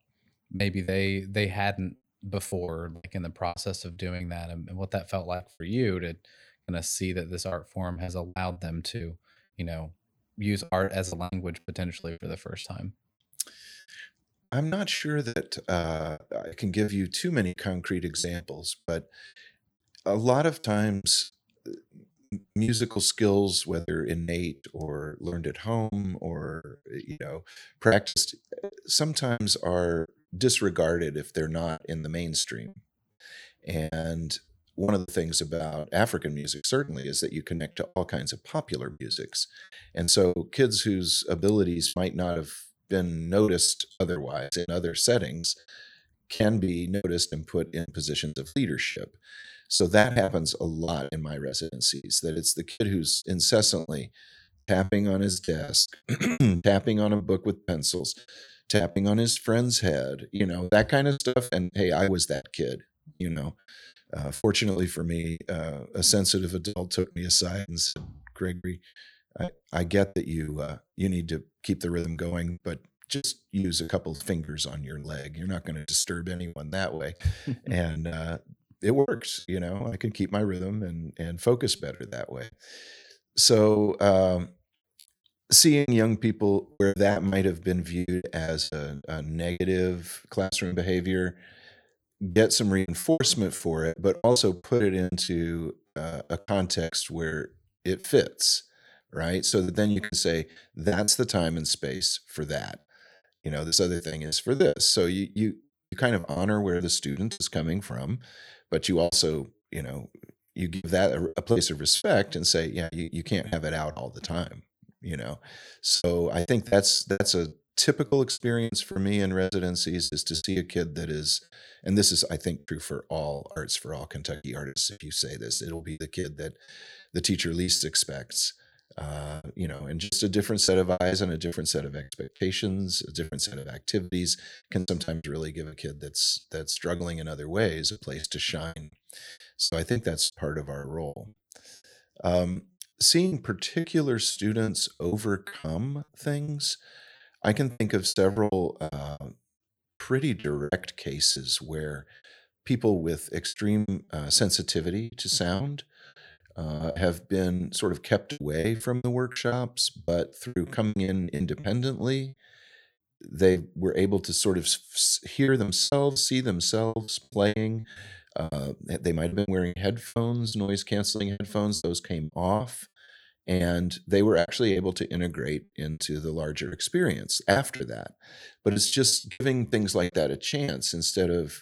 maybe they they hadn't before like in the process of doing that and, and what that felt like for you to kind of see that this art form has allowed them to you know use art as a language potentially for the first time i'm not sure that uh, i can give you too many concrete examples but a lot of times musical skills whether innate or learned at home or you know practiced sometimes are disregarded if they're not in the mainstream and one of the things about african music certainly is that you connect to all kinds of popular musics and so kids whose abilities might not have been noticed otherwise in other settings can be noticed and put in positions of leadership so that happens a lot in my residencies that it's the kid who's incessantly tapping on his desk tapping on a book with pencils tapping on his friend's head you know that kind of stuff and hey i was that kid you know uh, fortunately for me uh, a sensitive adult took me aside and said gregory i i get that you uh, you need to keep the rhythm going but just use a couple of fingers on your leg you're not going to disturb anyone that way and uh it works, you know. I can keep my rhythm and and focus better that way. So, um, seeing young people, where that might have been viewed as a, a negative classroom behavior, get some reinforcement for it, but also put it into uh, a context where it fits, right? So that then you can say that's the time and space for that. You know, this other thing is for this. So you you you kind of honor where the student is coming from but you also you know you give that a place of respect and say yeah you, you can't have it out all the time you know so i think that's that's a typical experience for me in residencies is to see a kid that is and this is i think true for all arts for all kentucky artists if you say this it'll be the kid that the teacher least expects uh, you know and just a different set of eyes and a different set of expectations a different set of activities can sometimes really give a kid that's that's struggling in other ways a place to shine so i think that's part of our role um, seeing particular students overcome things i can think of several uh, pretty direct cases where people with extreme uh, sensitivity to sound uh, have been sort of kept away from the workshops, but through coming in independently, they were able to sort of f- hear themselves, see themselves playing. Uh, they might have been wearing headphones, noise canceling headphones, those came off, and they were actually able to integrate into the larger experience after that. But it's just giving things like that a chance instead of